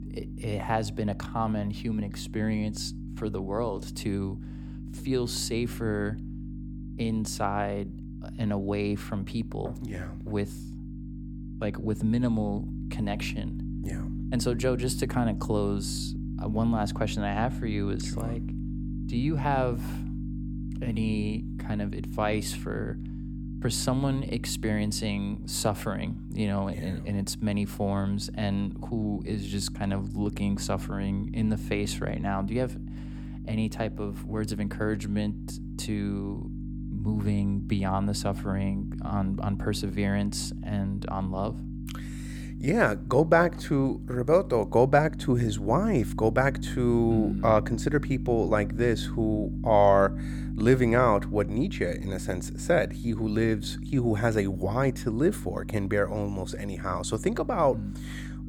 it has been a common human experience for the world to feel safer inside and away from people. Yeah. with like with minimal connection. Yeah. And so Joe just to kind of close uh, one last question I have for you is sure. like do you have any kind of advice for for someone experiencing suffering, you know, yeah. in, in its many forms, and who is just kind of looking suffering in the face right now, do you have any type of words of encouragement to moving beyond the suffering on, on perseverance and on love? Yeah, go back to Roberto. Go back to his wife. Go back to mm. uh, consider people like this who are living out what Nietzsche, in a sense, said: "He who lives, he who has a why to live for, can bear almost any how." So think about mm.